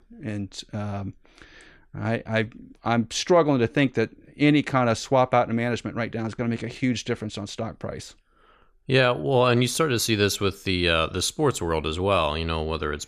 And um, I, I, I'm struggling to think that any kind of swap out in management right now is going to make a huge difference on stock price. Yeah, well, and you start to see this with the uh, the sports world as well. You know, whether it's